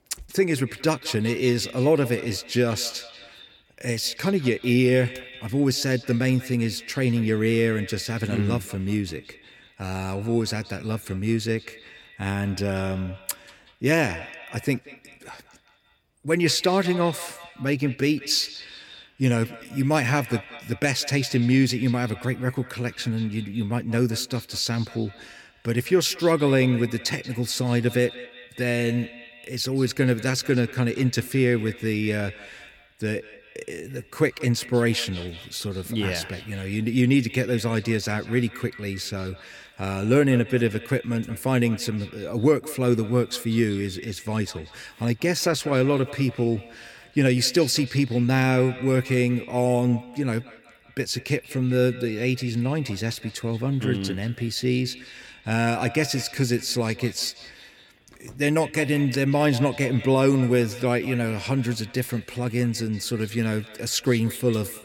thing is with production it is a lot of it is just it's kind of your ear i've always said the main thing is training your ear and just having mm. a love for music uh, I've always had that love for music. And um, yeah, I think when you're starting off making beats, you know, you might have the, the best taste in music. You might have a great record collection and you, you might know the stuff to sample. But if you're struggling with the technical side of it, then it's always going to, that's going to kind of interfere with the, uh, the, the quick inspirational sort of yeah. aspect you know you, you need to get those ideas out really quickly so uh learning a bit of equipment and finding some a workflow that works for you is is vital and i guess that's why a lot of people you know you still see people now working on you know bits of kit from the the 80s and 90s SP1200s mm. and MPCs uh i guess it's cuz it's like it's they're not getting their minds not getting blown with like you know hundreds of different plugins and sort of you know a screen full of